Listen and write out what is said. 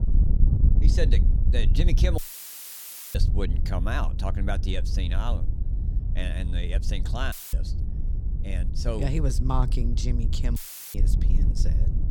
he said that, that Jimmy Kimmel list wouldn't come out talking about the Epstein Island and, and the Epstein client list and so yeah he was mocking Jimmy Kimmel as said